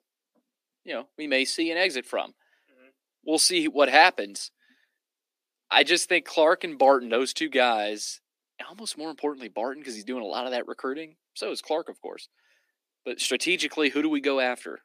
know, we may see an exit from. Mm-hmm. We'll see what happens. I just think Clark and Barton those two guys, almost more importantly Barton because he's doing a lot of that recruiting, so is Clark of course. But strategically, who do we go after?